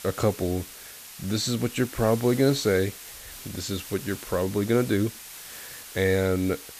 a couple, this is what you're probably gonna say. this is what you're probably gonna do and